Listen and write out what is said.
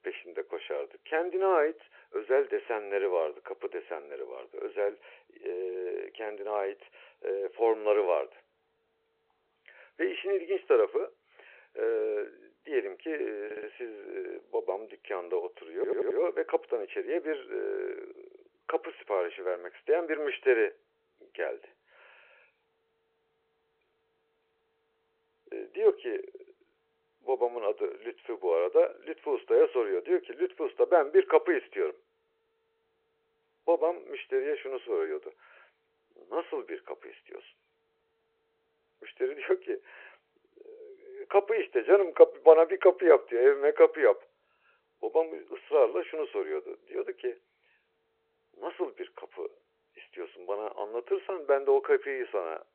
peşinde koşardı. Kendine ait özel desenleri vardı, kapı desenleri vardı, özel e, kendine ait e, formları vardı. Ve işin ilginç tarafı e, diyelim ki siz e, babam dükkanda oturuyor ve kapıdan içeriye bir e, kapı siparişi vermek isteyen bir müşteri geldi. Diyor ki babamın adı Lütfü bu arada. Lütfü Usta'ya soruyor. Diyor ki Lütfü Usta ben bir kapı istiyorum. Babam müşteriye şunu soruyordu. Nasıl bir kapı istiyorsun? Müşteri diyor ki kapı işte canım kapı bana bir kapı yap diyor. Evime kapı yap. Babam ısrarla şunu soruyordu. Diyordu ki nasıl bir kapı istiyorsun bana anlatırsan ben de o kapiyi sana